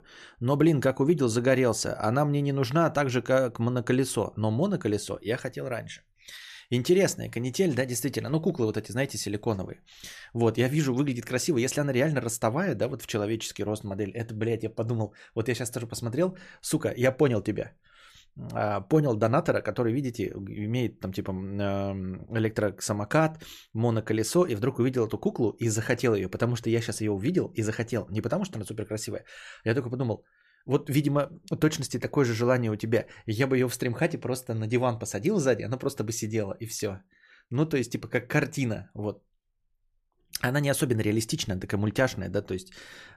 Но блин, как увидел, загорелся. Она мне не нужна, так же как моноколесо. Но моноколесо я хотел раньше. Интересная канитель, да, действительно. Ну, куклы вот эти, знаете, силиконовые. Вот, я вижу, выглядит красиво. Если она реально расставая, да, вот в человеческий рост модель, это, блядь, я подумал. Вот я сейчас тоже посмотрел. Сука, я понял тебя. Понял донатора, который, видите, имеет там типа электросамокат, моноколесо, и вдруг увидел эту куклу и захотел ее, потому что я сейчас ее увидел и захотел. Не потому что она супер красивая. Я только подумал, вот, видимо, точности такое же желание у тебя. Я бы ее в стримхате просто на диван посадил сзади, она просто бы сидела и все. Ну, то есть, типа, как картина, вот. Она не особенно реалистичная, такая мультяшная, да, то